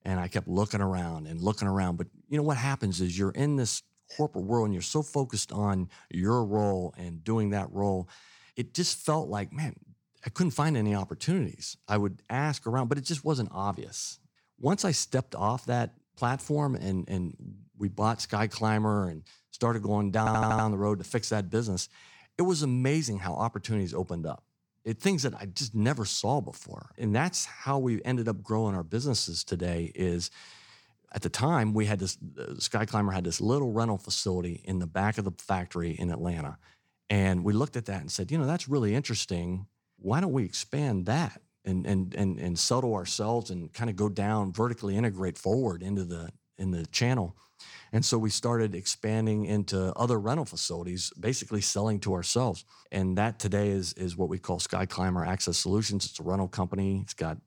And I kept looking around and looking around. But you know what happens is you're in this. Corporate world and you're so focused on your role and doing that role, it just felt like, man, I couldn't find any opportunities. I would ask around, but it just wasn't obvious. Once I stepped off that platform and, and we bought Skyclimber and started going down the road to fix that business, it was amazing how opportunities opened up. It things that I just never saw before. And that's how we ended up growing our businesses today is. At the time, we had this uh, Sky Climber had this little rental facility in the back of the factory in Atlanta, and we looked at that and said, you know, that's really interesting. Why don't we expand that and and and and sell ourselves and kind of go down vertically, integrate forward into the in the channel, and so we started expanding into other rental facilities, basically selling to ourselves, and that today is is what we call Sky Climber Access Solutions. It's a rental company. It's got